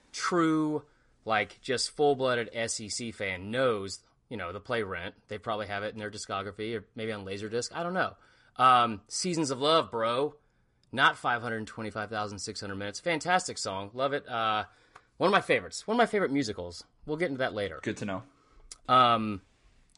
true... Like, just full-blooded SEC fan knows, you know, the play Rent. They probably have it in their discography or maybe on Laserdisc. I don't know. Um, Seasons of Love, bro. Not 525,600 minutes. Fantastic song. Love it. Uh, one of my favorites. One of my favorite musicals. We'll get into that later. Good to know. Um,